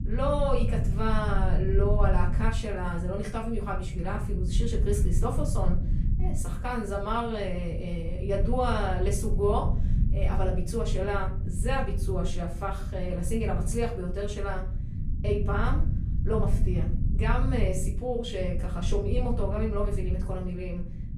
לא היא כתבה, לא הלהקה שלה, זה לא נכתב במיוחד בשבילה, אפילו זה שיר של קריס קריסטופרסון, שחקן, זמר, ידוע לסוגו, אבל הביצוע שלה, זה הביצוע שהפך לסינגל המצליח ביותר שלה אי פעם, לא מפתיע. גם סיפור שככה שומעים אותו, גם אם לא מבינים את כל המילים.